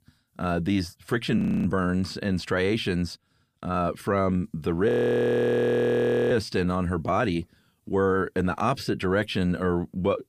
uh, these friction burns and striations uh, from the wrist and on her body were in the opposite direction or what